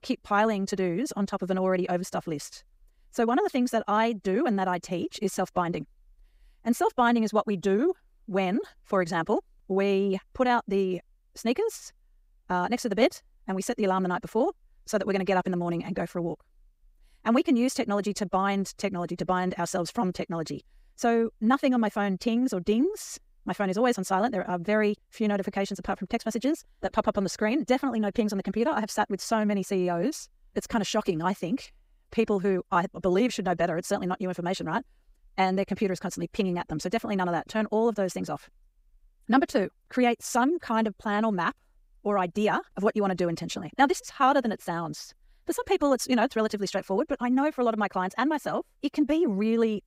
keep piling to dos on top of an already overstuffed list. So, one of the things that I do and that I teach is self-binding. And self-binding is what we do when, for example, we put out the sneakers uh, next to the bed and we set the alarm the night before so that we're going to get up in the morning and go for a walk. And we can use technology to bind technology, to bind ourselves from technology. So, nothing on my phone tings or dings. My phone is always on silent. There are very few notifications apart from text messages that pop up on the screen. Definitely no pings on the computer. I have sat with so many CEOs. It's kind of shocking, I think. People who I believe should know better, it's certainly not new information, right? And their computer is constantly pinging at them. So, definitely none of that. Turn all of those things off. Number two create some kind of plan or map or idea of what you want to do intentionally. Now this is harder than it sounds. For some people it's you know it's relatively straightforward, but I know for a lot of my clients and myself, it can be really